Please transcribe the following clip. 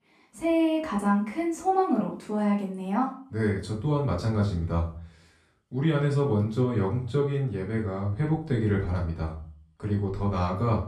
새해의 가장 큰 소망으로 두어야겠네요. 네, 저 또한 마찬가지입니다. 우리 안에서 먼저 영적인 예배가 회복되기를 바랍니다. 그리고 더 나아가